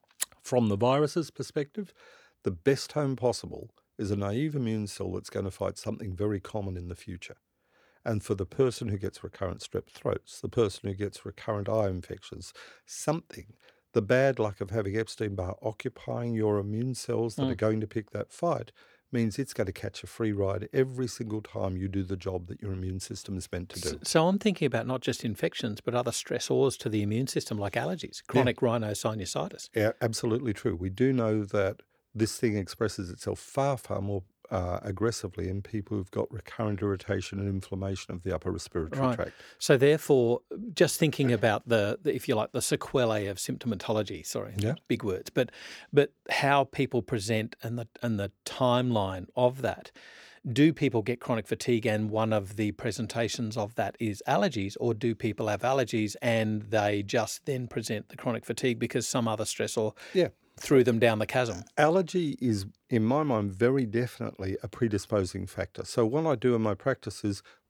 From the virus's perspective, the best home possible is a naive immune cell that's going to fight something very common in the future. And for the person who gets recurrent strep throats, the person who gets recurrent eye infections, something, the bad luck of having Epstein Barr occupying your immune cells that mm. are going to pick that fight. Means it's going to catch a free ride every single time you do the job that your immune system is meant to do. So I'm thinking about not just infections, but other stressors to the immune system, like allergies, chronic rhinosinusitis. Yeah, absolutely true. We do know that this thing expresses itself far, far more. Uh, aggressively in people who've got recurrent irritation and inflammation of the upper respiratory right. tract. So therefore just thinking okay. about the, the if you like the sequelae of symptomatology sorry yeah. big words but but how people present and the and the timeline of that do people get chronic fatigue and one of the presentations of that is allergies or do people have allergies and they just then present the chronic fatigue because some other stress or Yeah. Threw them down the chasm. Allergy is, in my mind, very definitely a predisposing factor. So, what I do in my practice is